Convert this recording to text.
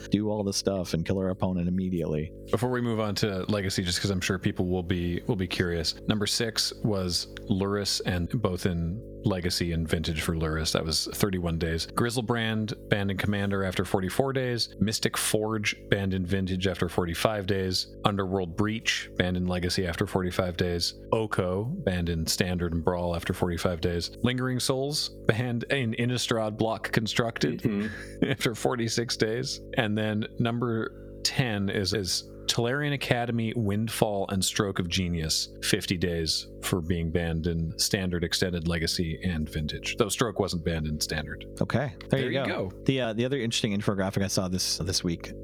do all the stuff and kill our opponent immediately before we move on to legacy just because i'm sure people will be will be curious number six was luris and both in Legacy and Vintage for Luris. that was 31 days. Grizzlebrand, banned in Commander after 44 days. Mystic Forge, banned in Vintage after 45 days. Underworld Breach, banned in Legacy after 45 days. Oko, banned in Standard and Brawl after 45 days. Lingering Souls, banned in Innistrad Block Constructed mm-hmm. after 46 days. And then number 10 is... is Tolarian Academy, Windfall, and Stroke of Genius fifty days for being banned in Standard, Extended, Legacy, and Vintage. Though Stroke wasn't banned in Standard. Okay, there, there you, you go. go. The uh, the other interesting infographic I saw this uh, this week